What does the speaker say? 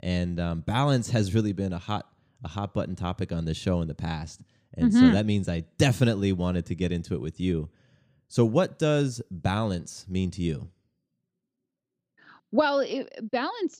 And um, balance has really been a hot, a hot button topic on this show in the past, and mm-hmm. so that means I definitely wanted to get into it with you. So, what does balance mean to you? Well, it, balance